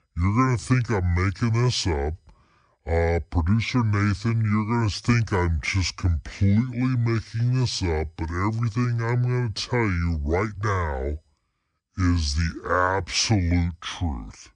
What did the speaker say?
You're going to think I'm making this up, uh, producer Nathan. You're going to think I'm just completely making this up. But everything I'm going to tell you right now is the absolute truth,